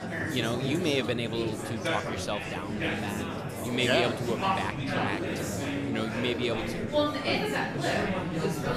you know, you may have been able to talk yourself down from that. You may yeah. be able to have backtracked. You know, you may be able to like,